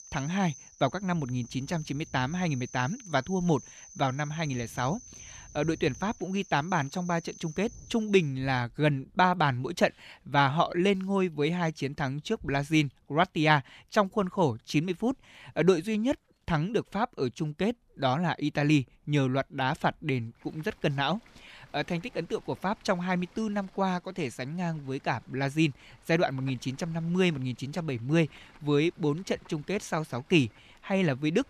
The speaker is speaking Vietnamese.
thắng 2 vào các năm 1998, 2018 và thua 1 vào năm 2006. đội tuyển Pháp cũng ghi 8 bàn trong 3 trận chung kết, trung bình là gần 3 bàn mỗi trận và họ lên ngôi với hai chiến thắng trước Brazil, Croatia trong khuôn khổ 90 phút. Ở đội duy nhất thắng được Pháp ở chung kết đó là Italy nhờ loạt đá phạt đền cũng rất cân não. À, thành tích ấn tượng của Pháp trong 24 năm qua có thể sánh ngang với cả Brazil giai đoạn 1950-1970 với 4 trận chung kết sau 6 kỳ hay là với